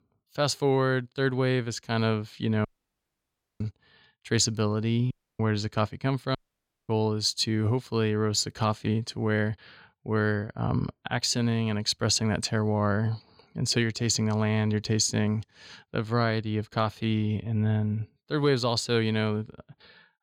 Fast forward, third wave is kind of, you know, traceability where does the coffee come from. goal is to hopefully roast the coffee to where we're um, accenting and expressing that terroir. And so you're tasting the land, you're tasting the variety of coffee. And then third wave is also, you know, uh,